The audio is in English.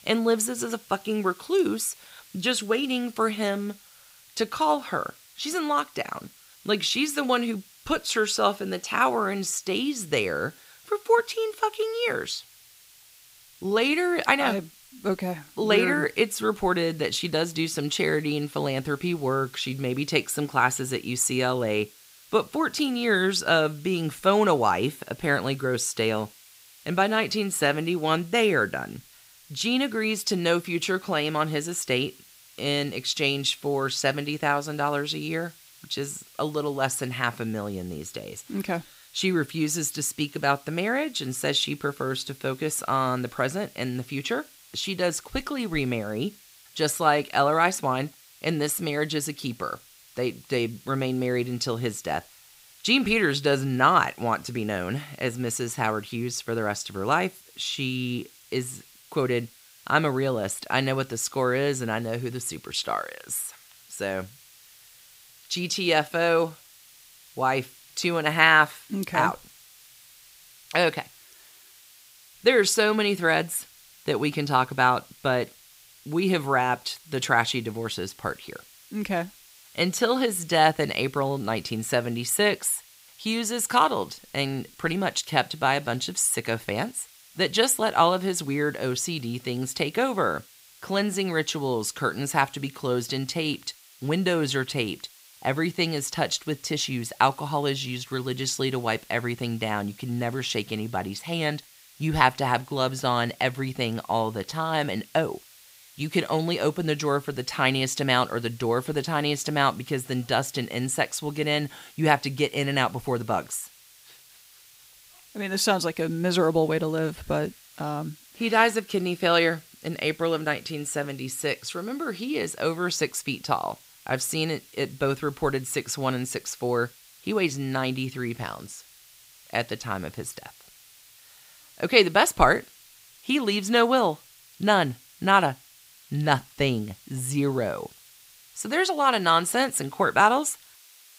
and lives as, as a fucking recluse just waiting for him to call her. She's in lockdown. Like she's the one who puts herself in the tower and stays there for 14 fucking years. Later, I know I, okay later We're- it's reported that she does do some charity and philanthropy work. She'd maybe take some classes at UCLA. But fourteen years of being phone a wife apparently grows stale, and by 1971 they are done. Jean agrees to no future claim on his estate in exchange for seventy thousand dollars a year, which is a little less than half a million these days. Okay. She refuses to speak about the marriage and says she prefers to focus on the present and the future. She does quickly remarry, just like Ellery Swine, and this marriage is a keeper. They, they remain married until his death. Jean Peters does not want to be known as Mrs. Howard Hughes for the rest of her life. She is quoted, "I'm a realist. I know what the score is, and I know who the superstar is." So, GTFO, wife two and a half okay. out. Okay. There are so many threads that we can talk about, but we have wrapped the trashy divorces part here. Okay. Until his death in April 1976, Hughes is coddled and pretty much kept by a bunch of sycophants that just let all of his weird OCD things take over. Cleansing rituals, curtains have to be closed and taped, windows are taped, everything is touched with tissues, alcohol is used religiously to wipe everything down, you can never shake anybody's hand, you have to have gloves on everything all the time, and oh, you can only open the drawer for the tiniest amount or the door for the tiniest amount because then dust and insects will get in you have to get in and out before the bugs i mean this sounds like a miserable way to live but um... he dies of kidney failure in april of 1976 remember he is over six feet tall i've seen it, it both reported six one and six four he weighs ninety three pounds at the time of his death okay the best part he leaves no will none nada Nothing zero, so there's a lot of nonsense in court battles